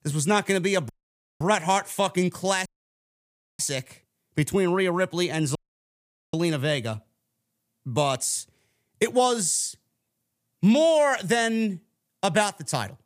This was not going to be a Bret Hart fucking classic between Rhea Ripley and Zelina Vega, but it was more than about the title.